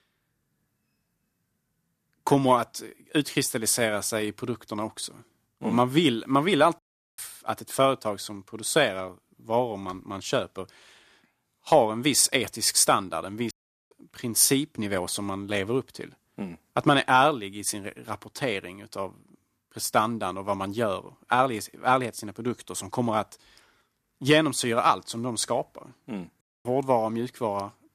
kommer att utkristallisera sig i produkterna också. Mm. Och man, vill, man vill alltid att ett företag som producerar varor man, man köper har en viss etisk standard, en viss principnivå som man lever upp till. Mm. Att man är ärlig i sin rapportering utav prestandan och vad man gör. Ärlig, ärlighet i sina produkter som kommer att genomsyra allt som de skapar. Mm. hårdvara och mjukvara,